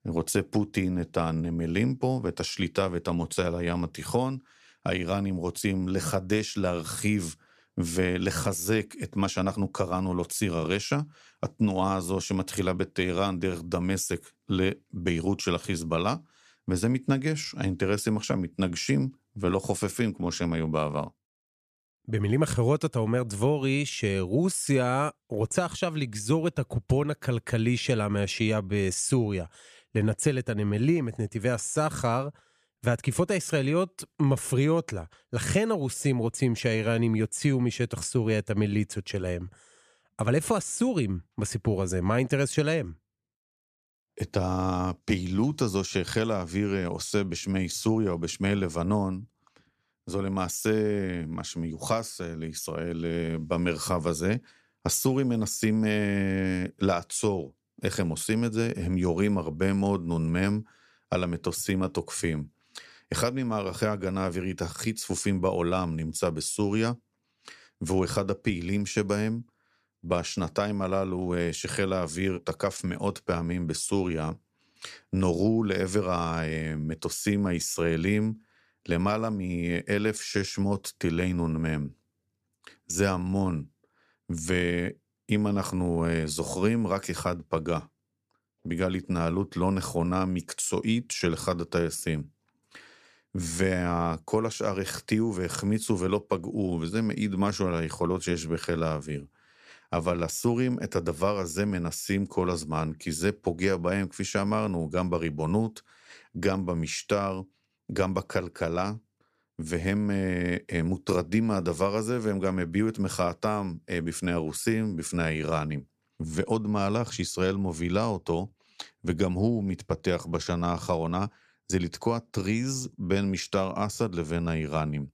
רוצה פוטין את הנמלים פה ואת השליטה ואת המוצא על הים התיכון. האיראנים רוצים לחדש, להרחיב ולחזק את מה שאנחנו קראנו לו ציר הרשע. התנועה הזו שמתחילה בטהרן דרך דמשק לביירות של החיזבאללה, וזה מתנגש. האינטרסים עכשיו מתנגשים ולא חופפים כמו שהם היו בעבר. במילים אחרות אתה אומר, דבורי, שרוסיה רוצה עכשיו לגזור את הקופון הכלכלי שלה מהשהייה בסוריה. לנצל את הנמלים, את נתיבי הסחר, והתקיפות הישראליות מפריעות לה. לכן הרוסים רוצים שהאיראנים יוציאו משטח סוריה את המיליצות שלהם. אבל איפה הסורים בסיפור הזה? מה האינטרס שלהם? את הפעילות הזו שחיל האוויר עושה בשמי סוריה או בשמי לבנון, זו למעשה מה שמיוחס לישראל במרחב הזה. הסורים מנסים אה, לעצור, איך הם עושים את זה? הם יורים הרבה מאוד נ"מ על המטוסים התוקפים. אחד ממערכי ההגנה האווירית הכי צפופים בעולם נמצא בסוריה, והוא אחד הפעילים שבהם. בשנתיים הללו שחיל האוויר תקף מאות פעמים בסוריה, נורו לעבר המטוסים הישראלים. למעלה מ-1600 טילי נ"מ. זה המון. ואם אנחנו זוכרים, רק אחד פגע. בגלל התנהלות לא נכונה, מקצועית, של אחד הטייסים. וכל השאר החטיאו והחמיצו ולא פגעו, וזה מעיד משהו על היכולות שיש בחיל האוויר. אבל הסורים את הדבר הזה מנסים כל הזמן, כי זה פוגע בהם, כפי שאמרנו, גם בריבונות, גם במשטר. גם בכלכלה והם הם מוטרדים מהדבר הזה והם גם הביעו את מחאתם בפני הרוסים, בפני האיראנים. ועוד מהלך שישראל מובילה אותו וגם הוא מתפתח בשנה האחרונה זה לתקוע טריז בין משטר אסד לבין האיראנים.